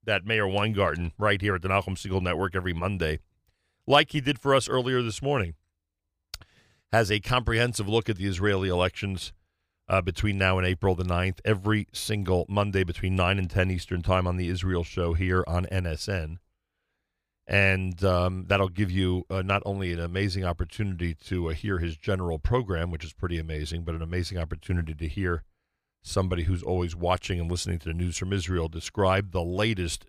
that Mayor Weingarten, right here at the Nahum Siegel Network every Monday, like he did for us earlier this morning, has a comprehensive look at the Israeli elections. Uh, between now and April the 9th, every single Monday between 9 and 10 Eastern Time on the Israel Show here on NSN, and um, that'll give you uh, not only an amazing opportunity to uh, hear his general program, which is pretty amazing, but an amazing opportunity to hear somebody who's always watching and listening to the news from Israel describe the latest